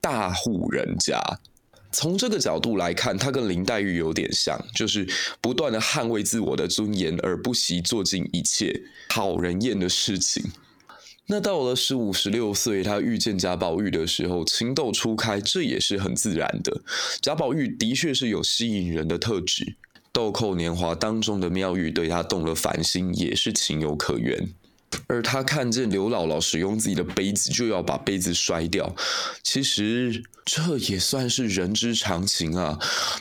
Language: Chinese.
大户人家。从这个角度来看，他跟林黛玉有点像，就是不断的捍卫自我的尊严，而不惜做尽一切讨人厌的事情。那到了十五十六岁，他遇见贾宝玉的时候，情窦初开，这也是很自然的。贾宝玉的确是有吸引人的特质，《豆蔻年华》当中的妙玉对他动了凡心，也是情有可原。而他看见刘姥姥使用自己的杯子，就要把杯子摔掉，其实。这也算是人之常情啊